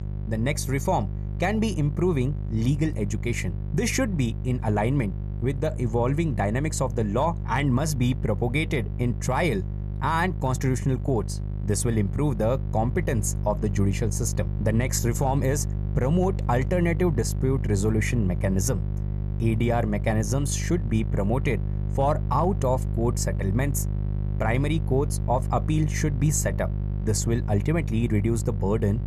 The next reform can be improving legal education this should be in alignment with the evolving dynamics of the law and must be propagated in trial and constitutional courts this will improve the competence of the judicial system the next reform is promote alternative dispute resolution mechanism adr mechanisms should be promoted for out of court settlements primary courts of appeal should be set up this will ultimately reduce the burden